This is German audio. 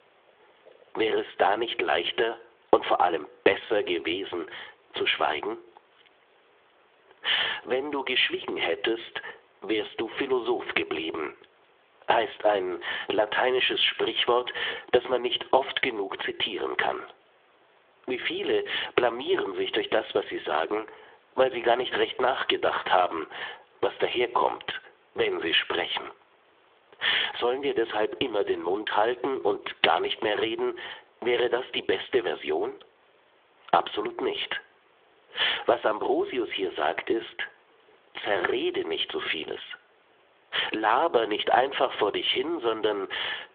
Wäre es da nicht leichter und vor allem besser gewesen, zu schweigen? Wenn du geschwiegen hättest, wärst du Philosoph geblieben, heißt ein lateinisches Sprichwort, das man nicht oft genug zitieren kann. Wie viele blamieren sich durch das, was sie sagen, weil sie gar nicht recht nachgedacht haben, was daherkommt, wenn sie sprechen. Sollen wir deshalb immer den Mund halten und gar nicht mehr reden, wäre das die beste Version? Absolut nicht. Was Ambrosius hier sagt ist, zerrede nicht so vieles. Labere nicht einfach vor dich hin, sondern